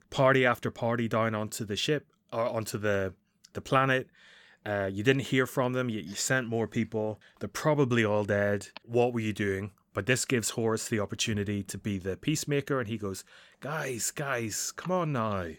party after party down onto the ship or onto the, the planet. Uh, you didn't hear from them, yet you sent more people. They're probably all dead. What were you doing? But this gives Horace the opportunity to be the peacemaker, and he goes, Guys, guys, come on now.